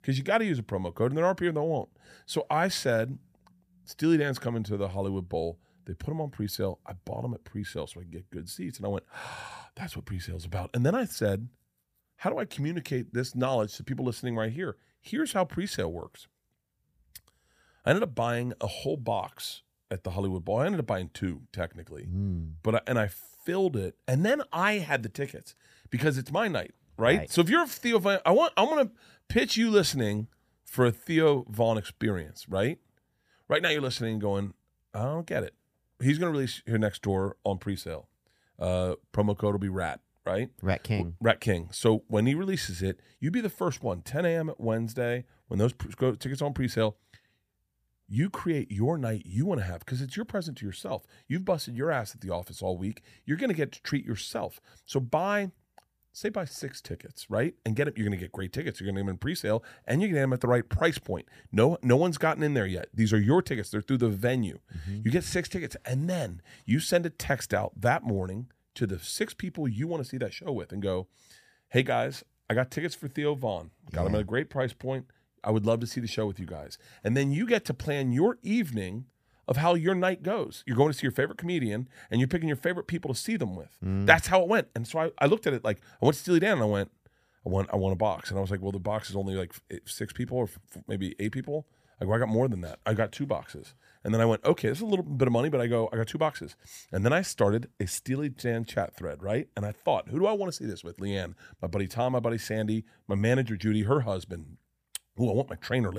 you gotta use a promo code, and there aren't people that won't. So I said, Steely Dan's coming to the Hollywood Bowl. They put them on presale. I bought them at presale so I could get good seats. And I went, that's what presale's about. And then I said, how do I communicate this knowledge to people listening right here? Here's how pre-sale works. I ended up buying a whole box at the Hollywood Ball. I ended up buying two, technically, mm. but I, and I filled it, and then I had the tickets because it's my night, right? right. So if you're Theo, I want I'm to pitch you listening for a Theo Vaughn experience, right? Right now you're listening, going, I don't get it. He's going to release here next door on pre presale. Uh, promo code will be RAT. Right? Rat King. Rat King. So when he releases it, you would be the first one, 10 a.m. at Wednesday, when those pre- go, tickets are on presale. You create your night you want to have because it's your present to yourself. You've busted your ass at the office all week. You're going to get to treat yourself. So buy, say buy six tickets, right? And get it. You're going to get great tickets. You're going to get them in presale and you're going to get them at the right price point. No, no one's gotten in there yet. These are your tickets. They're through the venue. Mm-hmm. You get six tickets, and then you send a text out that morning. To the six people you want to see that show with, and go, hey guys, I got tickets for Theo Vaughn. Got them yeah. at a great price point. I would love to see the show with you guys. And then you get to plan your evening of how your night goes. You're going to see your favorite comedian, and you're picking your favorite people to see them with. Mm. That's how it went. And so I, I looked at it like I went to Steely Dan, and I went, I want, I want a box, and I was like, well, the box is only like six people or f- maybe eight people. I, go, I got more than that. I got two boxes. And then I went, okay, this is a little bit of money, but I go, I got two boxes. And then I started a Steely Dan chat thread, right? And I thought, who do I wanna see this with? Leanne, my buddy Tom, my buddy Sandy, my manager Judy, her husband, who I want my trainer